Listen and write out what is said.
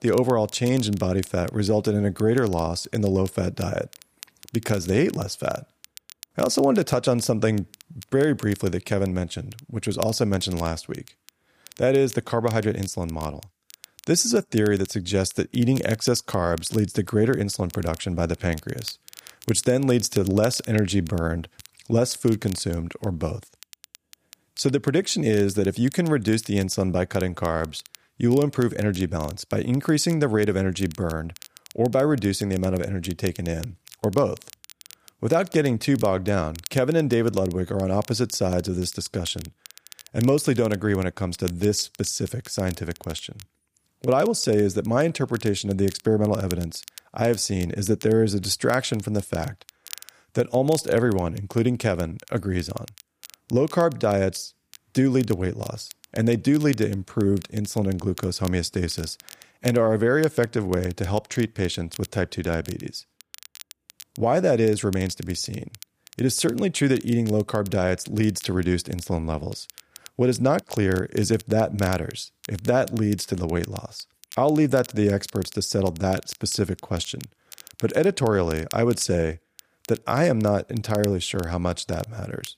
the overall change in body fat resulted in a greater loss in the low fat diet because they ate less fat. I also wanted to touch on something very briefly that Kevin mentioned, which was also mentioned last week that is the carbohydrate insulin model. This is a theory that suggests that eating excess carbs leads to greater insulin production by the pancreas, which then leads to less energy burned, less food consumed, or both. So, the prediction is that if you can reduce the insulin by cutting carbs, you will improve energy balance by increasing the rate of energy burned or by reducing the amount of energy taken in, or both. Without getting too bogged down, Kevin and David Ludwig are on opposite sides of this discussion and mostly don't agree when it comes to this specific scientific question. What I will say is that my interpretation of the experimental evidence I have seen is that there is a distraction from the fact that almost everyone, including Kevin, agrees on. Low carb diets do lead to weight loss, and they do lead to improved insulin and glucose homeostasis, and are a very effective way to help treat patients with type 2 diabetes. Why that is remains to be seen. It is certainly true that eating low carb diets leads to reduced insulin levels. What is not clear is if that matters, if that leads to the weight loss. I'll leave that to the experts to settle that specific question. But editorially, I would say that I am not entirely sure how much that matters.